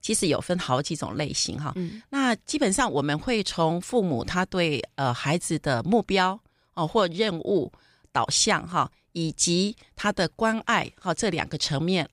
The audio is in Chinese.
其实有分好几种类型哈、嗯。那基本上我们会从父母他对呃孩子的目标哦、呃、或任务。导向哈，以及他的关爱好，这两个层面